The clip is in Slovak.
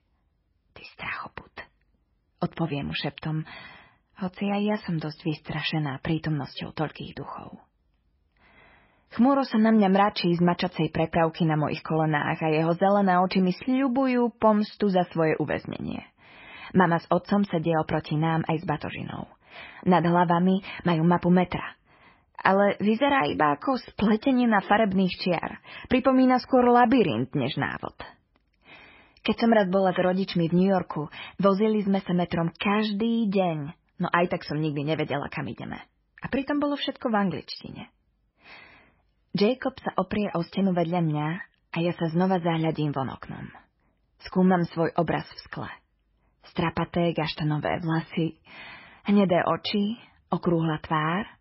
Ty strachoput. Odpoviem mu šeptom, hoci aj ja som dosť vystrašená prítomnosťou toľkých duchov. Chmúro sa na mňa mračí z mačacej prepravky na mojich kolenách a jeho zelené oči mi sľubujú pomstu za svoje uväznenie. Mama s otcom sedie proti nám aj s batožinou. Nad hlavami majú mapu metra. Ale vyzerá iba ako spletenie na farebných čiar. Pripomína skôr labyrint než návod. Keď som raz bola s rodičmi v New Yorku, vozili sme sa metrom každý deň No aj tak som nikdy nevedela, kam ideme. A pritom bolo všetko v angličtine. Jacob sa oprie o stenu vedľa mňa a ja sa znova zahľadím von oknom. Skúmam svoj obraz v skle. Strapaté gaštanové vlasy, hnedé oči, okrúhla tvár